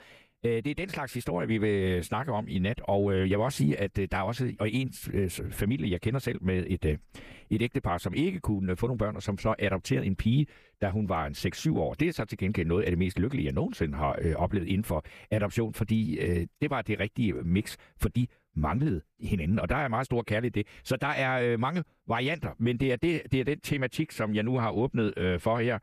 Det er den slags historie, vi vil snakke om i nat. Og jeg vil også sige, at der er også og en familie, jeg kender selv med et, et ægtepar, som ikke kunne få nogle børn, og som så adopterede en pige, da hun var en 6-7 år. Det er så til gengæld noget af det mest lykkelige, jeg nogensinde har oplevet inden for adoption, fordi det var det rigtige mix, fordi manglede hinanden, og der er meget stor kærlighed i det. Så der er øh, mange varianter, men det er, det, det er den tematik, som jeg nu har åbnet øh, for her